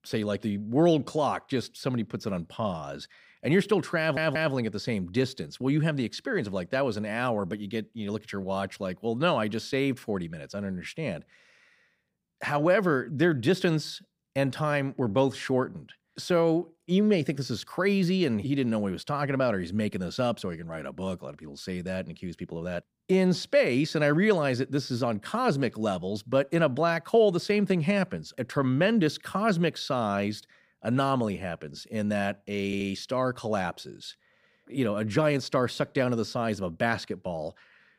say like the world clock, just somebody puts it on pause. And you're still traveling at the same distance. Well, you have the experience of like that was an hour, but you get you look at your watch, like, well, no, I just saved 40 minutes. I don't understand. However, their distance and time were both shortened. So you may think this is crazy and he didn't know what he was talking about, or he's making this up, so he can write a book. A lot of people say that and accuse people of that. In space, and I realize that this is on cosmic levels, but in a black hole, the same thing happens: a tremendous cosmic-sized Anomaly happens in that a star collapses. You know, a giant star sucked down to the size of a basketball,